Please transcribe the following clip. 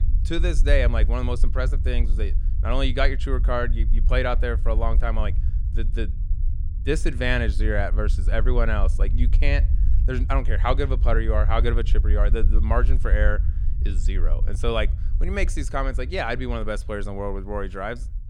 to this day I'm like one of the most impressive things is that not only you got your tour card, you, you played out there for a long time. I'm like the the disadvantage that you're at versus everyone else. Like you can't. There's I don't care how good of a putter you are, how good of a chipper you are, the the margin for error is zero and so like when he makes these comments like yeah I'd be one of the best players in the world with Rory drives